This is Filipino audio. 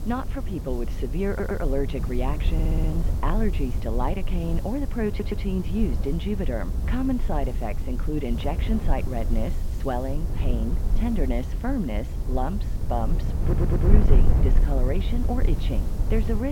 not for people with severe allergic reactions allergies to lidocaine or the proteins used in juvederm common side effects include injection site redness swelling pain tenderness firmness lumps bumps bruising discoloration or itching there's a